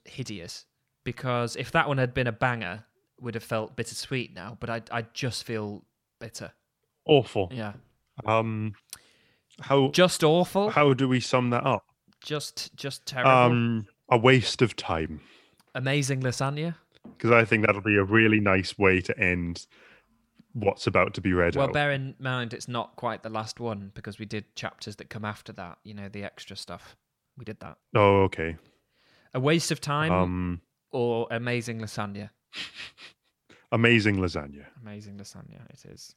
hideous, because if that one had been a banger, would have felt bittersweet now. But I, I just feel bitter. Awful. Yeah. Um, how? Just awful. How do we sum that up? Just, just terrible. Um, a waste of time. Amazing, lasagna? Because I think that'll be a really nice way to end. What's about to be read? Well, out. bear in mind, it's not quite the last one because we did chapters that come after that, you know, the extra stuff. We did that. Oh, okay. A waste of time um, or Amazing Lasagna? amazing Lasagna. Amazing Lasagna, it is.